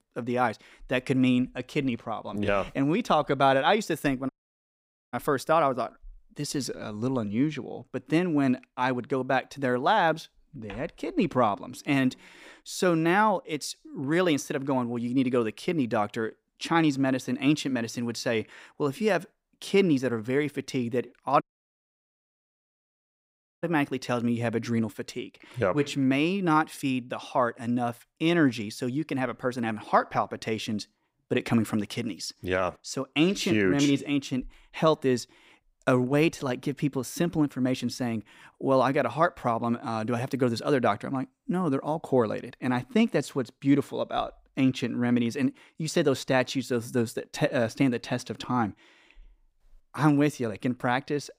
of the eyes, that could mean a kidney problem. Yeah. And we talk about it. I used to think when I first started, I thought, I was like, this is a little unusual. But then when I would go back to their labs, they had kidney problems and so now it's really instead of going well you need to go to the kidney doctor chinese medicine ancient medicine would say well if you have kidneys that are very fatigued that automatically tells me you have adrenal fatigue yep. which may not feed the heart enough energy so you can have a person having heart palpitations but it coming from the kidneys yeah so ancient Huge. remedies ancient health is a way to like give people simple information, saying, "Well, I got a heart problem. Uh, do I have to go to this other doctor?" I'm like, "No, they're all correlated." And I think that's what's beautiful about ancient remedies. And you say those statues, those those that te- uh, stand the test of time. I'm with you. Like in practice,